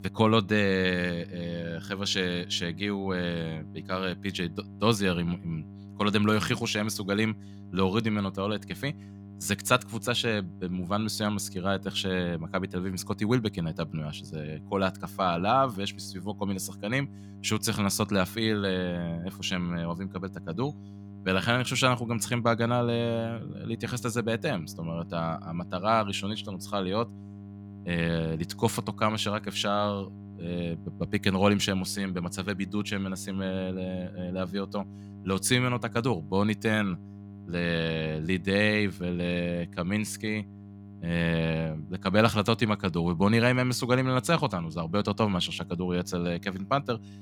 וכל עוד חבר'ה ש, שהגיעו, בעיקר פי.ג'יי דוזיאר, כל עוד הם לא יוכיחו שהם מסוגלים להוריד ממנו את העולה התקפי. זה קצת קבוצה שבמובן מסוים מזכירה את איך שמכבי תל אביב עם סקוטי ווילבקין הייתה בנויה, שזה כל ההתקפה עליו, ויש מסביבו כל מיני שחקנים שהוא צריך לנסות להפעיל איפה שהם אוהבים לקבל את הכדור. ולכן אני חושב שאנחנו גם צריכים בהגנה להתייחס לזה בהתאם. זאת אומרת, המטרה הראשונית שלנו צריכה להיות לתקוף אותו כמה שרק אפשר, בפיק אנד רולים שהם עושים, במצבי בידוד שהם מנסים להביא אותו, להוציא ממנו את הכדור. בואו ניתן... ללידי ולקמינסקי לקבל החלטות עם הכדור ובואו נראה אם הם מסוגלים לנצח אותנו זה הרבה יותר טוב מאשר שהכדור יהיה אצל קווין פנתר